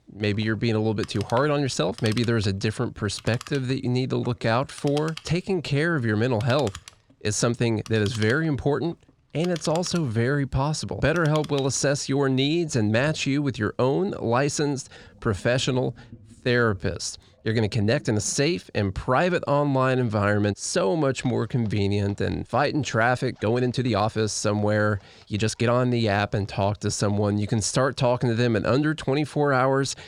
maybe you're being a little bit too hard on yourself. Maybe there's a different perspective that you need to look out for. Taking care of your mental health is something that is very important. And it's also very possible. BetterHelp will assess your needs and match you with your own licensed professional therapist. You're gonna connect in a safe and private online environment, so much more convenient than fighting traffic, going into the office somewhere. You just get on the app and talk to someone. You can start talking to them in under 24 hours.